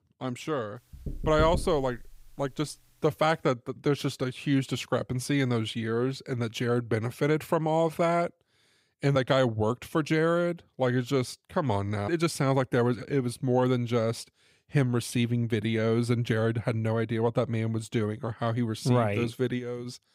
i'm sure but i also like like just the fact that th- there's just a huge discrepancy in those years and that jared benefited from all of that and that guy worked for jared like it's just come on now it just sounds like there was it was more than just him receiving videos and Jared had no idea what that man was doing or how he received right. those videos.